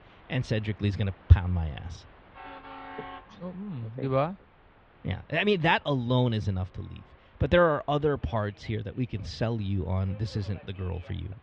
and Cedric Lee's gonna pound my ass? Oh, mm. okay. Yeah, I mean that alone is enough to leave. But there are other parts here that we can sell you on. This isn't the girl for you.